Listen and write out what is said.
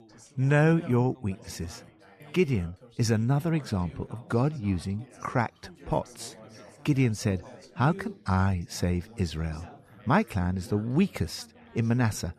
know your weaknesses. Gideon is another example of God using cracked pots. Gideon said, how can I save Israel? My clan is the weakest. In Manasseh,